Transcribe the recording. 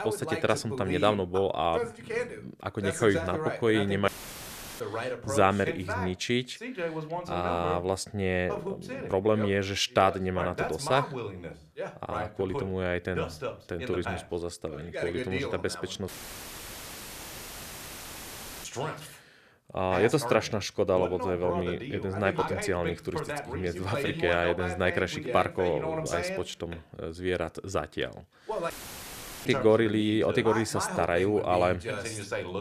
podstate teraz som tam nedávno bol a ako nechajú ich na pokoji, nemajú zámer ich zničiť. A vlastne problém je, že štát nemá na to dosah a kvôli tomu je aj ten ten turizmus pozastavený, kvôli tomu, že tá bezpečnosť je to strašná škoda, lebo to je veľmi jeden z najpotenciálnych turistických miest v Afrike a jeden z najkrajších parkov aj s počtom zvierat zatiaľ. tie gorily, o tie gorily sa starajú, ale